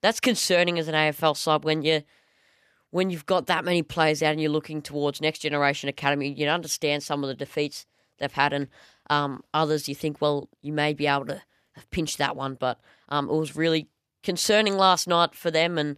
that's concerning as an afl side when you when you've got that many players out and you're looking towards next generation academy you understand some of the defeats they've had and um others you think well you may be able to have pinched that one but um it was really concerning last night for them and